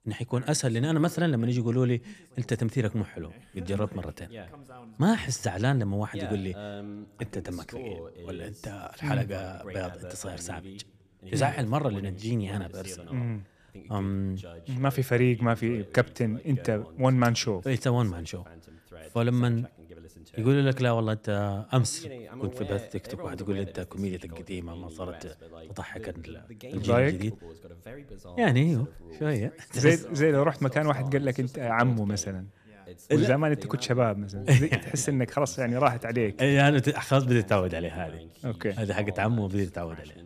انه حيكون اسهل لأن انا مثلا لما يجي يقولوا لي انت تمثيلك مو حلو جربت مرتين ما احس زعلان لما واحد يقول لي انت دمك ثقيل ولا انت الحلقه بيض انت صاير سامج تزعل مره لان تجيني انا بيرسونال أم ما في فريق ما في كابتن انت ون مان شو انت ون مان شو فلما يقول لك لا والله انت امس كنت في بث تيك توك واحد يقول لي انت كوميديتك قديمه ما صارت تضحك الجيل الجديد يعني ايوه شويه زي زي لو رحت مكان واحد قال لك انت عمو مثلا زمان انت كنت شباب مثلا تحس انك خلاص يعني راحت عليك اي انا يعني خلاص بدي اتعود عليها هذه اوكي هذه حقت عمو بدي اتعود عليها